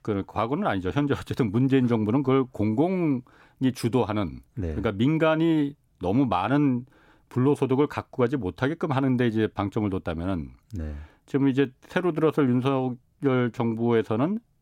그 과거는 아니죠. 현재 어쨌든 문재인 정부는 그걸 공공이 주도하는 네. 그러니까 민간이 너무 많은 불로소득을 갖고 가지 못하게끔 하는데 이제 방점을 뒀다면은 네. 지금 이제 새로 들어설 윤석열 정부에서는